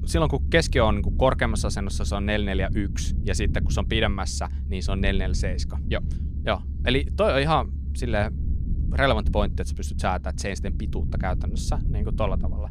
silloin kun keski on niin kun korkeammassa asennossa, se on 441, ja sitten kun se on pidemmässä, niin se on 447. Joo. joo. Eli toi on ihan sille relevantti pointti, että se sä pystyt säätämään sen se pituutta käytännössä, niin tolla tavalla,